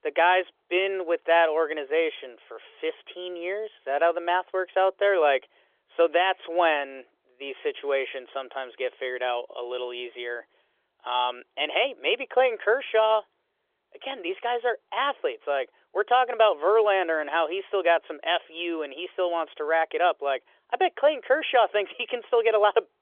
The guy's been with that organization for 15 years. Is that how the math works out there? Like, so that's when these situations sometimes get figured out a little easier. Um, and hey maybe clayton kershaw again these guys are athletes like we're talking about verlander and how he's still got some fu and he still wants to rack it up like i bet clayton kershaw thinks he can still get a lot of